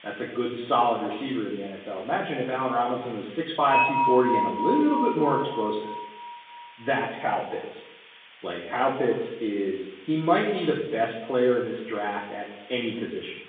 That's a good solid receiver in the NFL. Imagine if Allen Robinson was 6'5, 240 and a little bit more explosive. That's Kyle Pitts. Like, Kyle Pitts is, he might be the best player in this draft at any position.